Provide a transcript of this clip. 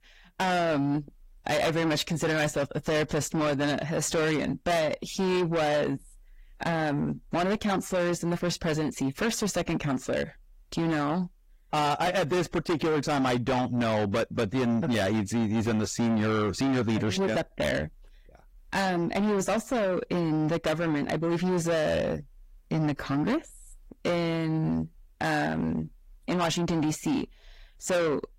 Um I, I very much consider myself a therapist more than a historian, but he was um, one of the counselors in the first presidency, first or second counselor. Do you know? Uh, I, at this particular time, I don't know, but but in okay. yeah, he's he's in the senior senior leadership he was up there, yeah. um, and he was also in the government. I believe he was uh, in the Congress in um, in Washington D.C. So.